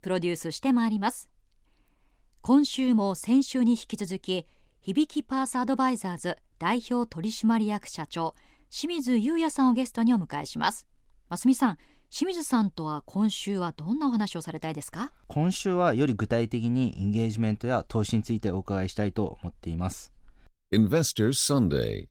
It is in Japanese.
プロデュースしてまいります。今週も先週に引き続き響きパーサアドバイザーズ代表取締役社長清水雄也さんをゲストにお迎えします増美さん清水さんとは今週はどんなお話をされたいですか今週はより具体的にエンゲージメントや投資についてお伺いしたいと思っていますインベストゥースサンデ